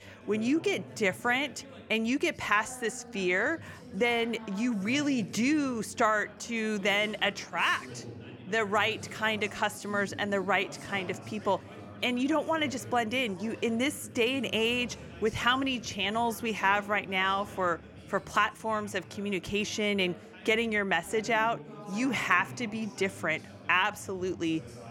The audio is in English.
When you get different and you get past this fear, then you really do start to then attract the right kind of customers and the right kind of people. And you don't want to just blend in. You in this day and age, with how many channels we have right now for for platforms of communication and getting your message out, you have to be different, absolutely,